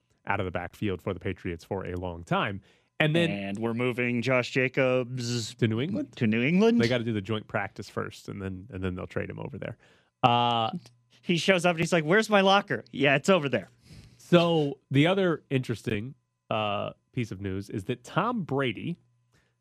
out of the backfield for the patriots for a long time and then and we're moving josh jacobs to new england to new england they got to do the joint practice first and then and then they'll trade him over there uh, he shows up and he's like where's my locker yeah it's over there so the other interesting uh Piece of news is that Tom Brady